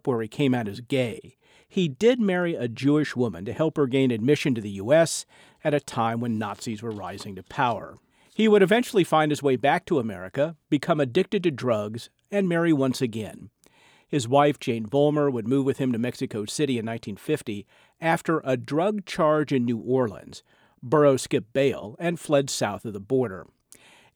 where he came out as gay. He did marry a Jewish woman to help her gain admission to the U.S. at a time when Nazis were rising to power. He would eventually find his way back to America, become addicted to drugs, and marry once again. His wife, Jane Vollmer, would move with him to Mexico City in 1950 after a drug charge in New Orleans. Burroughs skipped bail and fled south of the border.